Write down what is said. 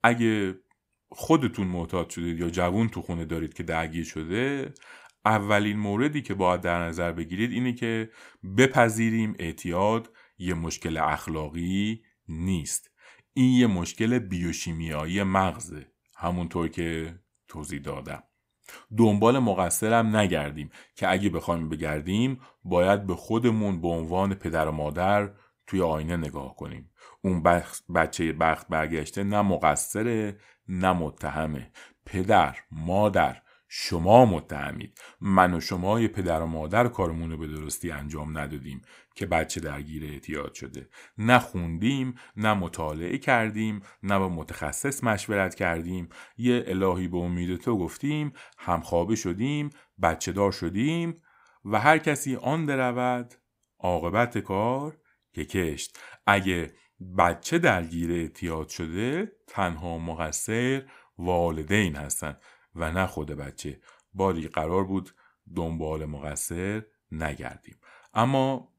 اگه خودتون معتاد شدید یا جوون تو خونه دارید که درگیر شده اولین موردی که باید در نظر بگیرید اینه که بپذیریم اعتیاد یه مشکل اخلاقی نیست این یه مشکل بیوشیمیایی مغزه همونطور که توضیح دادم دنبال مقصرم نگردیم که اگه بخوایم بگردیم باید به خودمون به عنوان پدر و مادر توی آینه نگاه کنیم اون بخ... بچه بخت برگشته نه مقصر نه متهمه پدر مادر شما متهمید من و شما یه پدر و مادر کارمون رو به درستی انجام ندادیم که بچه درگیر اعتیاد شده نه خوندیم نه مطالعه کردیم نه با متخصص مشورت کردیم یه الهی به امید تو گفتیم همخوابه شدیم بچه دار شدیم و هر کسی آن برود عاقبت کار که کشت اگه بچه درگیر اعتیاد شده تنها مقصر والدین هستن و نه خود بچه باری قرار بود دنبال مقصر نگردیم اما